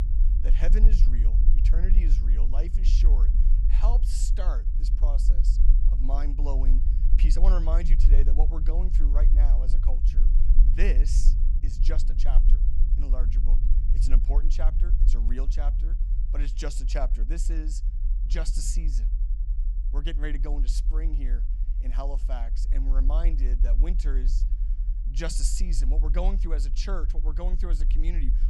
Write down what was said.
that heaven is real, eternity is real, life is short, helps start this process of mind blowing peace. I wanna remind you today that what we're going through right now as a culture, this is just a chapter in a larger book. It's an important chapter, it's a real chapter, but it's just a chapter. This is just a season. We're getting ready to go into spring here in Halifax, and we're reminded that winter is. Just a season. What we're going through as a church, what we're going through as a community,